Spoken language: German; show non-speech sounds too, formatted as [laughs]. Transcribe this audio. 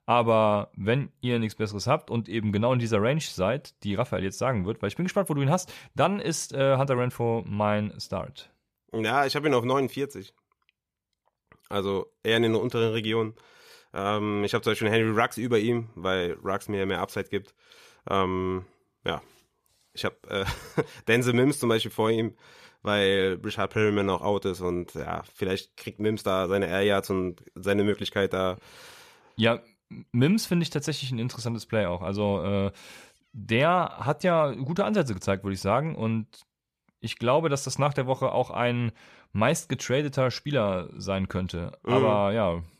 Aber wenn ihr nichts Besseres habt und eben genau in dieser Range seid, die Raphael jetzt sagen wird, weil ich bin gespannt, wo du ihn hast, dann ist äh, Hunter Renfro mein Start. Ja, ich habe ihn auf 49. Also eher in der unteren Region. Ähm, ich habe zum Beispiel Henry Ruggs über ihm, weil Ruggs mir mehr Upside gibt. Ähm, ja. Ich habe äh, [laughs] Denzel Mims zum Beispiel vor ihm, weil Richard Perryman auch out ist. Und ja, vielleicht kriegt Mims da seine Air Yards und seine Möglichkeit da. Ja. Mims finde ich tatsächlich ein interessantes Play auch, also äh, der hat ja gute Ansätze gezeigt, würde ich sagen und ich glaube, dass das nach der Woche auch ein meist getradeter Spieler sein könnte, aber äh. ja,